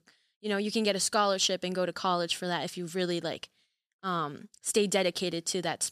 you know, you can get a scholarship and go to college for that if you really like um, stay dedicated to that